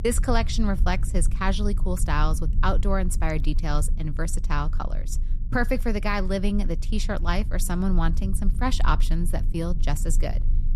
This collection reflects his casually cool styles with outdoor inspired details and versatile colors. Perfect for the guy living the t shirt life or someone wanting some fresh options that feel just as good.